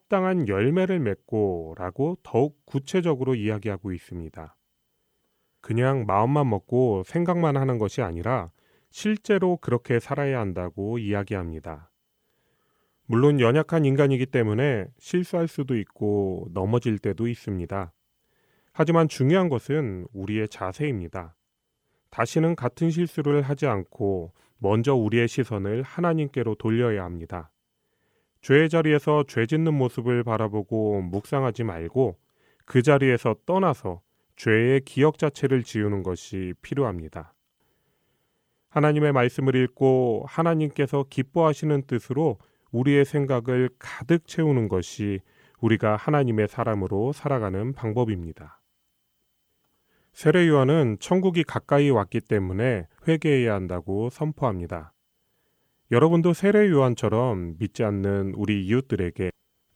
열매를 맺고라고 더욱 구체적으로 이야기하고 있습니다. 그냥 마음만 먹고 생각만 하는 것이 아니라. 실제로 그렇게 살아야 한다고 이야기합니다. 물론 연약한 인간이기 때문에 실수할 수도 있고 넘어질 때도 있습니다. 하지만 중요한 것은 우리의 자세입니다. 다시는 같은 실수를 하지 않고 먼저 우리의 시선을 하나님께로 돌려야 합니다. 죄의 자리에서 죄 짓는 모습을 바라보고 묵상하지 말고 그 자리에서 떠나서 죄의 기억 자체를 지우는 것이 필요합니다. 하나님의 말씀을 읽고 하나님께서 기뻐하시는 뜻으로 우리의 생각을 가득 채우는 것이 우리가 하나님의 사람으로 살아가는 방법입니다. 세례요한은 천국이 가까이 왔기 때문에 회개해야 한다고 선포합니다. 여러분도 세례요한처럼 믿지 않는 우리 이웃들에게